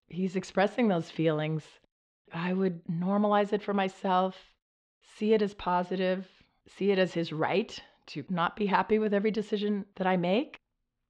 he's expressing those feelings, I would normalize it for myself, see it as positive, see it as his right to not be happy with every decision that I make.